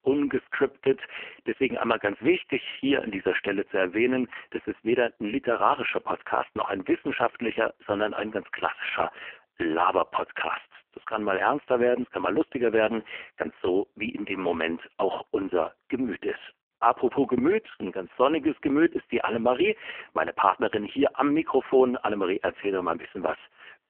ungescriptet. Deswegen einmal ganz wichtig, hier an dieser Stelle zu erwähnen, das ist weder ein literarischer Podcast noch ein wissenschaftlicher, sondern ein ganz klassischer Laber-Podcast. Das kann mal ernster werden, es kann mal lustiger werden, ganz so, wie in dem Moment auch unser Gemüt ist. Apropos Gemüt, ein ganz sonniges Gemüt ist die Annemarie, meine Partnerin hier am Mikrofon. Annemarie, erzähl doch mal ein bisschen was